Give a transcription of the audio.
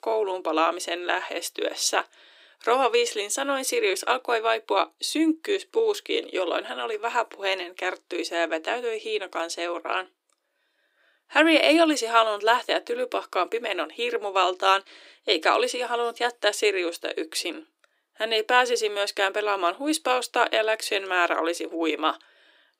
kouluun palaamisen lähestyessä. Rova Wieslin sanoin Sirius alkoi vaipua synkkyyspuuskiin, jolloin hän oli vähäpuheinen kärttyisä ja vetäytyi hiinokan seuraan. Harry ei olisi halunnut lähteä tylypahkaan pimenon hirmuvaltaan, eikä olisi halunnut jättää Siriusta yksin. Hän ei pääsisi myöskään pelaamaan huispausta ja läksyjen määrä olisi huima.